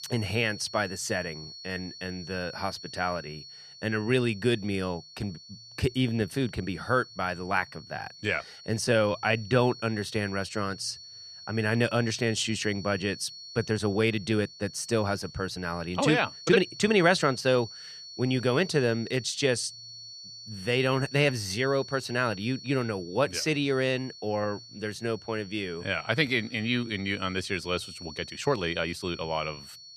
enhanced by the setting and and the hospitality and a really good meal can, can even the food can be hurt by the lack of that yeah and so i don't understand restaurants i mean i know, understand shoestring budgets but there's a way to do it that still has a personality oh, too, yeah. too they- many too many restaurants though when you go into them it's just they don't. They have zero personality. You you don't know what yeah. city you're in, or there's no point of view. Yeah, I think in, in you in you on this year's list, which we'll get to shortly, uh, you salute a lot of